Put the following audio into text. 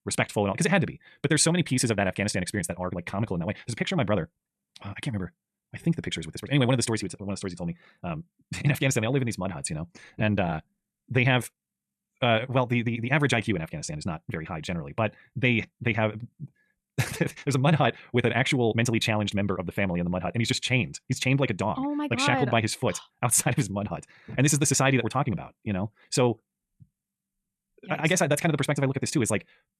respectful and all because it had to be. But there's so many pieces of that Afghanistan experience that are like comical in that way. There's a picture of my brother, uh, I can't remember. I think the picture is with this person. Anyway, one of the stories he would one of the stories he told me um in Afghanistan, they all live in these mud huts, you know? And uh they have uh well the the the average IQ in Afghanistan is not very high generally, but they they have there's a mud hut with an actual mentally challenged member of the family in the mud hut and he's just chained he's chained like a dog oh my like God. shackled by his foot outside of his mud hut and this is the society that we're talking about you know so I, I guess I, that's kind of the perspective i look at this too is like